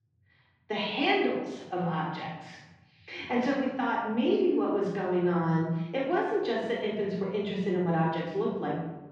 The handles of objects. And so we thought maybe what was going on, it wasn't just that infants were interested in what objects looked like,